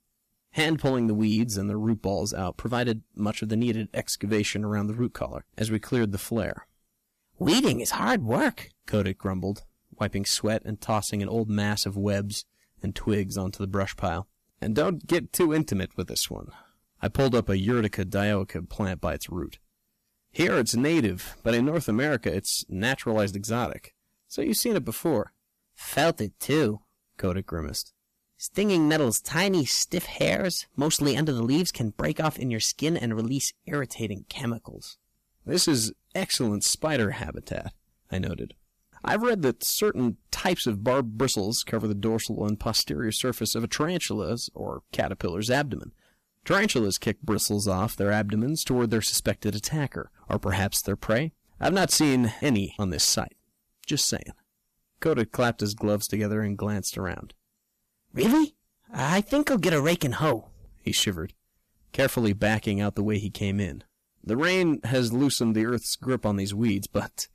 Hand pulling the weeds and the root balls out provided much of the needed excavation around the root collar as we cleared the flare. "Weeding is hard work," Kodak grumbled, wiping sweat and tossing an old mass of webs and twigs onto the brush pile. And don't get too intimate with this one, I pulled up a urtica dioca plant by its root. Here it's native, but in North America, it's naturalized exotic, so you've seen it before. felt it too. Koda grimaced, stinging nettle's, tiny, stiff hairs, mostly under the leaves, can break off in your skin and release irritating chemicals. This is excellent spider habitat, I noted i've read that certain types of barbed bristles cover the dorsal and posterior surface of a tarantula's or caterpillar's abdomen tarantulas kick bristles off their abdomens toward their suspected attacker or perhaps their prey. i've not seen any on this site just saying. Coda clapped his gloves together and glanced around really i think i'll get a rake and hoe he shivered carefully backing out the way he came in the rain has loosened the earth's grip on these weeds but